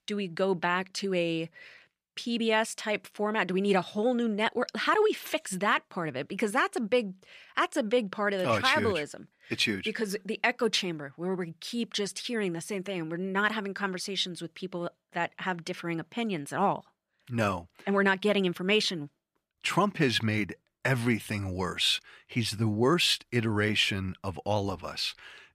Do we go back to a PBS type format do we need a whole new network how do we fix that part of it because that's a big that's a big part of the oh, tribalism it's huge. it's huge because the echo chamber where we keep just hearing the same thing and we're not having conversations with people that have differing opinions at all no and we're not getting information trump has made everything worse he's the worst iteration of all of us